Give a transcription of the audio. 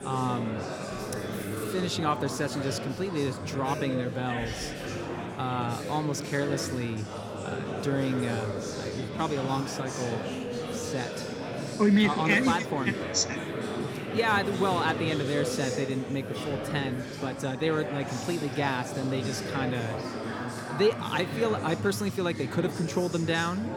um, finishing off their session just completely just dropping their bells uh, almost carelessly uh, during um, I, it was probably a long cycle set on oh, uh, the platform you yeah well, at the end of their set, they didn't make the full ten, but uh, they were like completely gassed, and they just kind of they i feel i personally feel like they could have controlled them down,